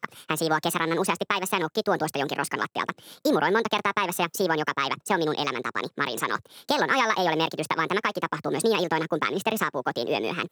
Hän siivoaa kesärannan useasti päivässä ja noukkii tuon tuosta jonkin roskan lattialta. Imuroin monta kertaa päivässä ja siivon joka päivä. Se on minun elämäntapani, Marin sanoo. Kellon ajalla ei ole merkitystä, vaan tämä kaikki tapahtuu myös niinä iltoina, kun pääministeri saapuu kotiin yömyöhään.